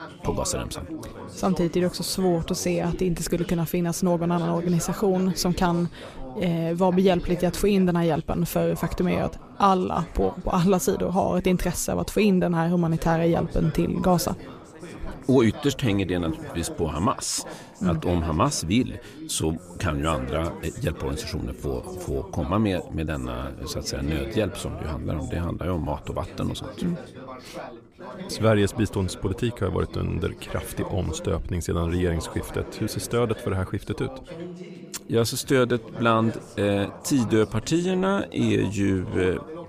på Gazaremsan. Samtidigt är det också svårt att se att det inte skulle kunna finnas någon annan organisation som kan eh, vara behjälplig i att få in den här hjälpen, för faktum är att alla på, på alla sidor har ett intresse av att få in den här humanitära hjälpen till Gaza. Och ytterst hänger det naturligtvis på Hamas. Mm. Att om Hamas vill så kan ju andra hjälporganisationer få, få komma med, med denna så att säga, nödhjälp som det ju handlar om. Det handlar ju om mat och vatten och sånt. Mm. Sveriges biståndspolitik har varit under kraftig omstöpning sedan regeringsskiftet. Hur ser stödet för det här skiftet ut? Ja, alltså stödet bland eh, Tidöpartierna är,